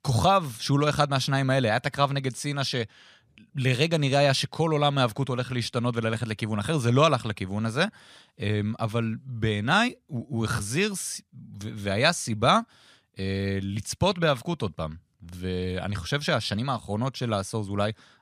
כוכב שהוא לא אחד מהשניים האלה, היה את הקרב נגד סינה, שלרגע נראה היה שכל עולם האבקות הולך להשתנות וללכת לכיוון אחר, זה לא הלך לכיוון הזה, אבל בעיניי הוא, הוא החזיר, והיה סיבה לצפות באבקות עוד פעם. ואני חושב שהשנים האחרונות של העשור זה אולי